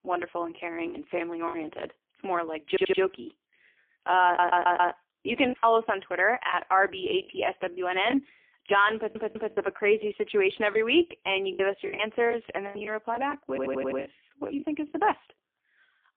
wonderful and caring and family oriented, it's more like jokey. Uh, you can follow us on Twitter at r b a t s w n n. John puts up a crazy situation every week and you give us your answers and then you reply back with what you think is the best.